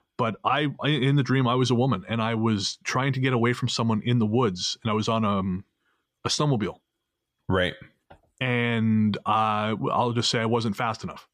but I in the dream i was a woman and i was trying to get away from someone in the woods and i was on a, a snowmobile right and I, i'll just say i wasn't fast enough